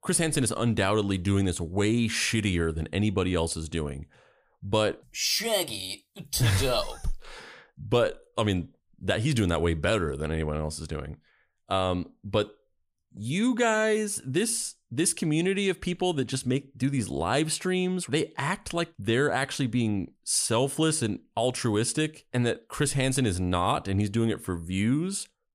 Chris Hansen is undoubtedly doing this way shittier than anybody else is doing. But shaggy to dope. but I mean that he's doing that way better than anyone else is doing. Um, but you guys, this. This community of people that just make, do these live streams, they act like they're actually being selfless and altruistic and that Chris Hansen is not and he's doing it for views.